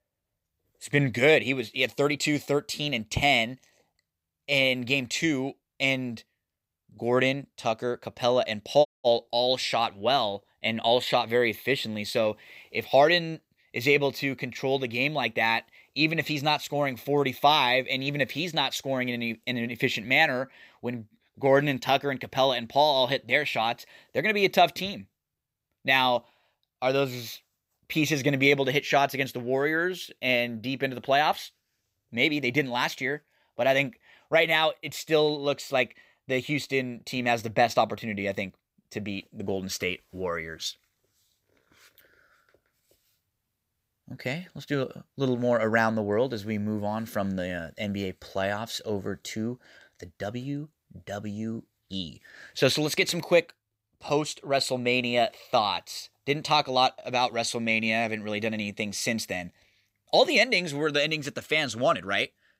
it's been good. He was he had 32, 13 and ten in game two, and Gordon, Tucker, Capella, and Paul all shot well and all shot very efficiently. So if Harden is able to control the game like that, even if he's not scoring 45, and even if he's not scoring in any in an efficient manner, when Gordon and Tucker and Capella and Paul all hit their shots. They're going to be a tough team. Now, are those pieces going to be able to hit shots against the Warriors and deep into the playoffs? Maybe they didn't last year. But I think right now it still looks like the Houston team has the best opportunity, I think, to beat the Golden State Warriors. Okay, let's do a little more around the world as we move on from the NBA playoffs over to the W. W.E. So so let's get some quick post WrestleMania thoughts. Didn't talk a lot about WrestleMania. I haven't really done anything since then. All the endings were the endings that the fans wanted, right?